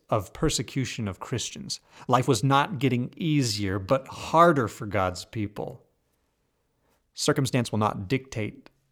of persecution of Christians. Life was not getting easier, but harder for God's people. Circumstance will not dictate